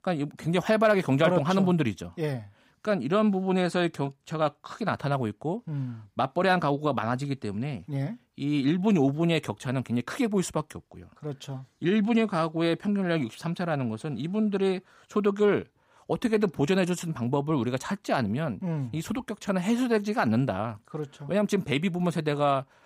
경제 활동 그렇죠. 하는 분들이죠. 예. 그러니까 이런 부분에서의 격차가 크게 나타나고 있고 음. 맞벌이한 가구가 많아지기 때문에 예. 이 1분, 5분의 격차는 굉장히 크게 보일 수밖에 없고요. 그렇죠. 1분의 가구의 평균력 63차라는 것은 이분들의 소득을 어떻게든 보전해줄 수 있는 방법을 우리가 찾지 않으면 음. 이 소득 격차는 해소되지가 않는다. 그렇죠. 왜냐하면 지금 베이비부모 세대가